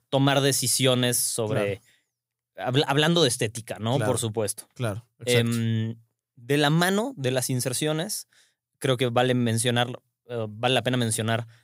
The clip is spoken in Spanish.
tomar decisiones sobre. Claro. Habla, hablando de estética, ¿no? Claro. Por supuesto. Claro. Eh, de la mano de las inserciones, creo que vale mencionar, uh, vale la pena mencionar